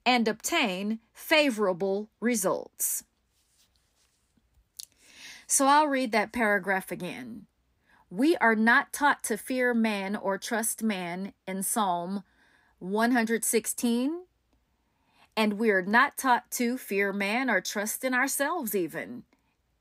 and obtain favorable results so i'll read that paragraph again we are not taught to fear man or trust man in psalm 116 and we're not taught to fear man or trust in ourselves even